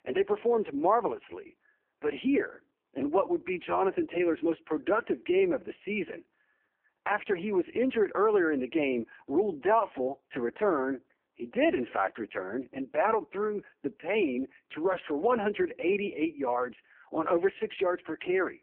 and they performed marvelously. But here, in what would be Jonathan Taylor's most productive game of the season, after he was injured earlier in the game, ruled doubtful to return, he did, in fact, return and battled through the pain to rush for 188 yards on over six yards per carry.